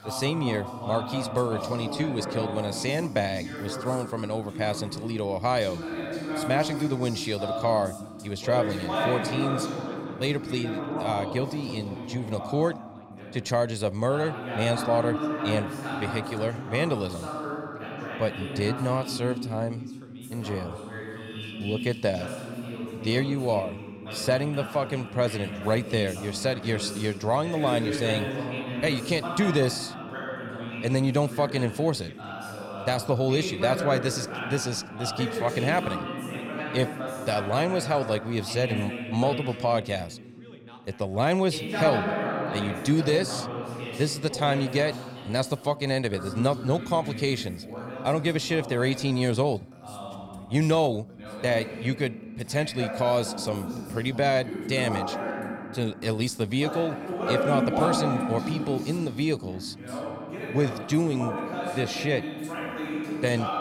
The same year, Marquise Bird, 22, was killed when a sandbag was thrown from an overpass in Toledo, Ohio, smashing through the windshield of a car he was traveling in. Four teens later pleaded uh, guilty in juvenile court to charges of murder, manslaughter and vehicular vandalism but did not serve time in jail look at that there you are setting the fucking president right there you're set you're you're drawing the line you're saying hey you can't do this and then you don't fucking enforce it that's the whole issue that's why this is this is this keeps fucking happening if that line was held like we have said in multiple podcasts if the line was held that you do this this is the time you get and that's the fucking end of it there's no, no complications i don't give a shit if they're 18 years old you know that you could potentially cause some pretty bad damage to at least the vehicle if not the person or people in the vehicles with doing this shit then